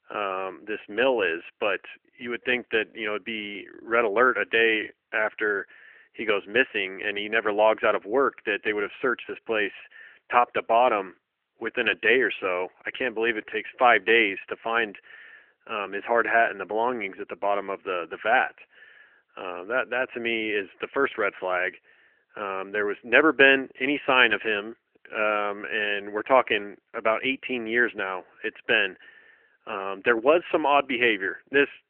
this mill is, but you would think that you know it'd be red alert a day after he goes missing and he never logs out of work that they would have searched this place top to bottom within a day or so. I can't believe it takes five days to find um, his hard hat and the belongings at the bottom of the the vat. Uh, that, that to me is the first red flag. Um, there was never been any sign of him, um, and we're talking about 18 years now, it's been. Um, there was some odd behavior. This